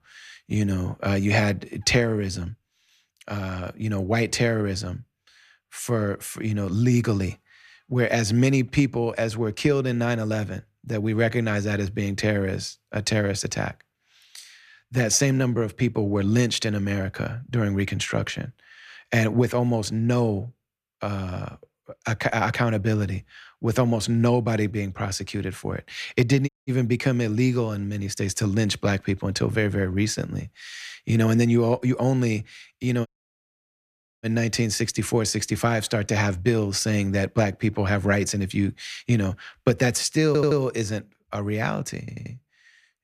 you know. Uh, you had terrorism, uh, you know, white terrorism for, for you know, legally where as many people as were killed in 9-11 that we recognize that as being terrorist a terrorist attack that same number of people were lynched in america during reconstruction and with almost no uh, accountability with almost nobody being prosecuted for it it didn't even become illegal in many states to lynch black people until very very recently you know, and then you all, you only you know in 1964, 65 start to have bills saying that Black people have rights, and if you you know, but that still isn't a reality,